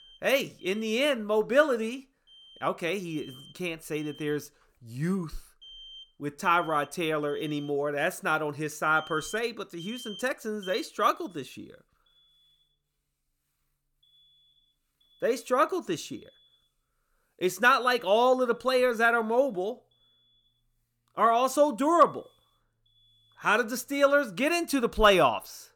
hey, in the end, mobility. Okay, he can't say that there's youth with Tyrod Taylor anymore. That's not on his side per se, but the Houston Texans, they struggled this year. They struggled this year. It's not like all of the players that are mobile are also durable how did the steelers get into the playoffs